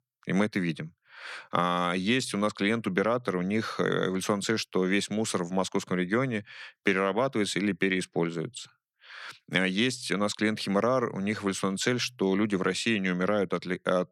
И мы это видим. Есть у нас клиент убиратор у них эволюционная цель, что весь мусор в Московском регионе перерабатывается или переиспользуется. Есть у нас клиент химерар у них эволюционная цель, что люди в России не умирают от,